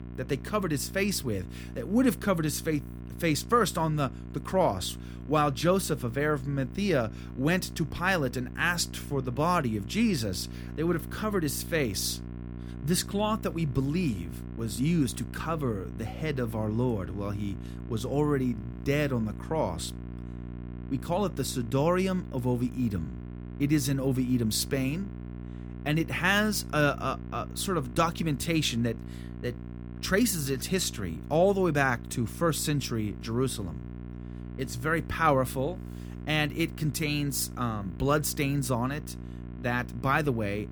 that they covered his face with, that would have covered his faith, face first on the, the cross. While Joseph of Arimathea went to Pilate and asked for the body of Jesus, they would have covered his face. This cloth that we believe was used to cover the head of our Lord while well, he was already dead on the cross. We call it the Sudorium of Oviedo. It is in Oviedum, Spain, and it has a, a, a sort of documentation that that traces its history all the way back to first century Jerusalem. It's very powerful, and it contains um, blood stains on it. That, by the way,